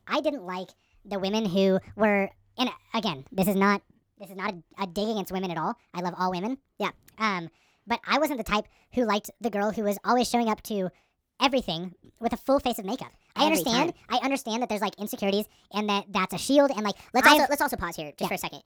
I didn't like the women who were, and again, this is not, this is not a a dig against women at all. I love all women. Yeah. Um, but I wasn't the type. Who liked the girl who was always showing up to everything with a full face of makeup? Every I understand. Time. I understand that there's like insecurities and that that's a shield. And like, let's also have, let's also pause here just yeah. for a second.